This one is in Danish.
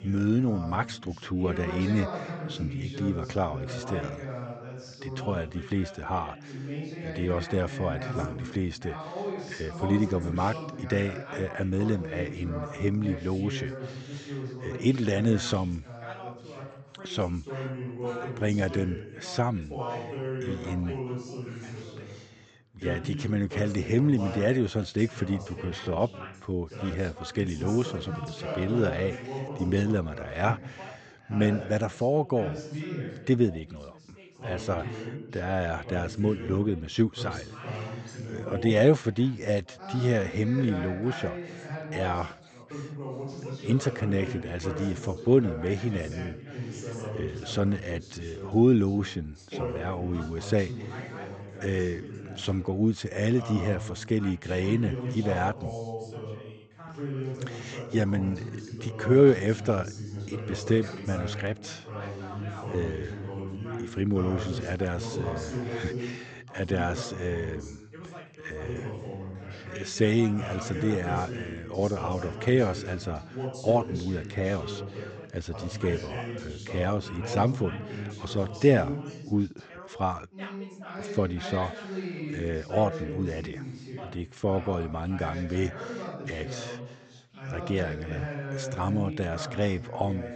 møde nogle magtstrukturer derinde, som de ikke lige var klar over eksisterede. Det tror jeg, at de fleste har. Det er jo også derfor, at langt de fleste politikere med magt i dag er medlem af en hemmelig loge. Et eller andet, som, som bringer dem sammen i en ja, det kan man jo kalde det hemmeligt, men det er det jo sådan set ikke, fordi du kan slå op på de her forskellige låser, og så kan du se billeder af de medlemmer, der er. Men hvad der foregår, det ved vi ikke noget om. Altså, der er deres mund lukket med syv sejl. Og det er jo fordi, at de her hemmelige låser er interconnected, altså de er forbundet med hinanden, sådan at hovedlåsen, som er over i USA, Øh, som går ud til alle de her forskellige grene i verden. Jamen de kører jo efter et bestemt manuskript. Øh, i frimurerlodens er deres øh, er deres, øh, øh, saying. altså det er øh, order out of chaos, altså orden ud af kaos. Altså de skaber øh, kaos i et samfund og så der ud fra får de så øh, orden ud af det. Og det foregår jo mange gange ved, at regeringerne strammer deres greb om